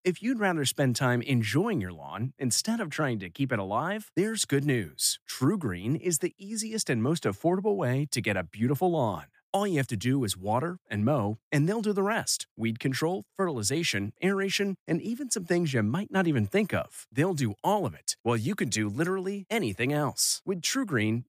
if you'd rather spend time enjoying your lawn instead of trying to keep it alive, there's good news. True Green is the easiest and most affordable way to get a beautiful lawn. All you have to do is water and mow, and they'll do the rest: weed control, fertilization, aeration, and even some things you might not even think of. They'll do all of it, while you can do literally anything else. With True Green,